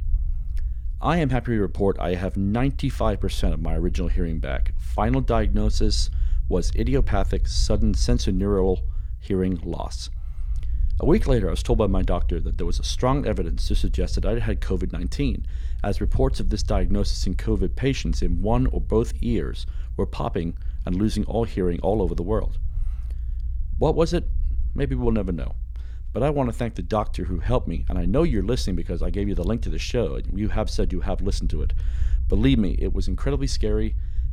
I am happy to report I have 95% of my original hearing back. Final diagnosis was idiopathic sudden sensorineural neural hearing loss. a week later, i was told by my doctor that there was a strong evidence to suggest that i had covid-19, as reports of this diagnosis in covid patients in one or both ears were popping and losing all hearing all over the world. what was it? maybe we'll never know. but i want to thank the doctor who helped me, and i know you're listening because i gave you the link to the show, and you have said you have listened to it. believe me, it was incredibly scary.